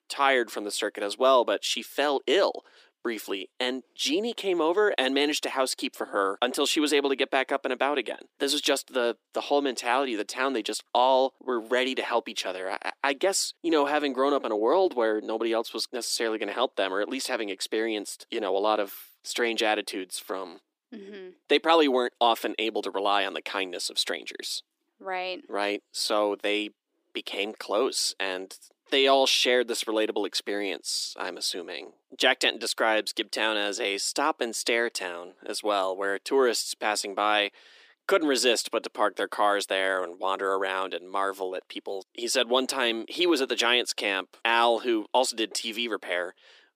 from the circuit as well. But she fell ill. Briefly, and Jeannie came over and managed to housekeep for her until she was able to get back up and about again. This was just the the whole mentality of the town; they just all were ready to help each other. I, I guess you know, having grown up in a world where nobody else was necessarily going to help them, or at least having experienced you know a lot of strange attitudes from, mm-hmm. they probably weren't often able to rely on the kindness of strangers. Right, right. So they became close and they all shared this relatable experience i'm assuming jack denton describes gibtown as a stop and stare town as well where tourists passing by couldn't resist but to park their cars there and wander around and marvel at people he said one time he was at the giants camp al who also did tv repair